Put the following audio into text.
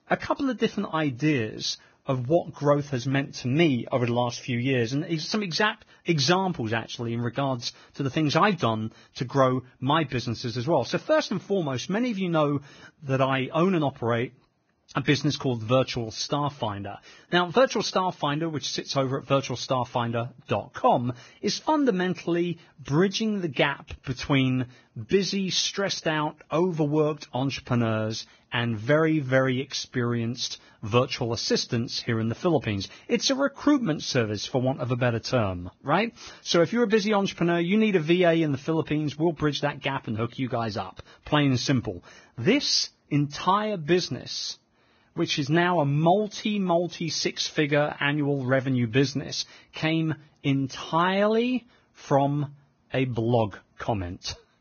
a couple of different ideas of what growth has meant to me over the last few years and some exact examples, actually, in regards to the things I've done to grow my businesses as well. So, first and foremost, many of you know that I own and operate. A business called Virtual Starfinder. Now, Virtual Starfinder, which sits over at virtualstarfinder.com, is fundamentally bridging the gap between busy, stressed out, overworked entrepreneurs and very, very experienced virtual assistants here in the Philippines. It's a recruitment service, for want of a better term, right? So, if you're a busy entrepreneur, you need a VA in the Philippines, we'll bridge that gap and hook you guys up. Plain and simple. This entire business. Which is now a multi multi six figure annual revenue business came entirely from a blog comment.